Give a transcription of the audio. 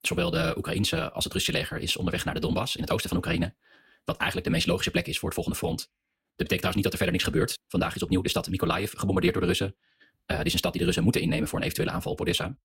Zowel de Oekraïnse als het Russische leger is onderweg naar de Donbass in het oosten van Oekraïne. Wat eigenlijk de meest logische plek is voor het volgende front. Dat betekent trouwens niet dat er verder niks gebeurt. Vandaag is opnieuw de stad Mykolaiv gebombardeerd door de Russen. Uh, dit is een stad die de Russen moeten innemen voor een eventuele aanval op Odessa.